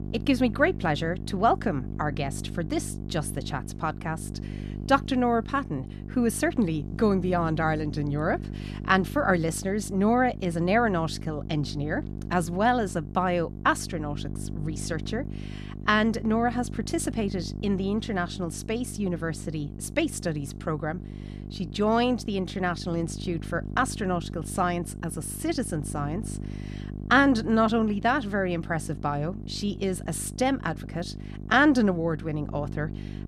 it gives me great pleasure to welcome our guest for this just the chats podcast dr nora patton who is certainly going beyond ireland and europe and for our listeners nora is an aeronautical engineer as well as a bioastronautics researcher and Nora has participated in the International Space University Space Studies Programme. She joined the International Institute for Astronautical Science as a citizen science. And not only that, very impressive bio, she is a STEM advocate and an award winning author,